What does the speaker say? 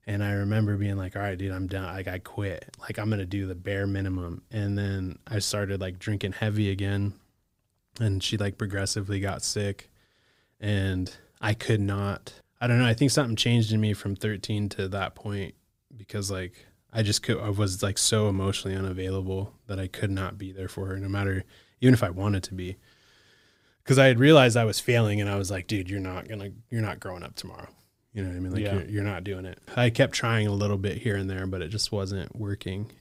and I remember being like, all right, dude, I'm done like I quit, like I'm gonna do the bare minimum, and then I started like drinking heavy again, and she like progressively got sick, and I could not I don't know, I think something changed in me from thirteen to that point because like. I just could, I was like so emotionally unavailable that I could not be there for her, no matter, even if I wanted to be. Cause I had realized I was failing and I was like, dude, you're not gonna, you're not growing up tomorrow. You know what I mean? Like, yeah. you're, you're not doing it. I kept trying a little bit here and there, but it just wasn't working.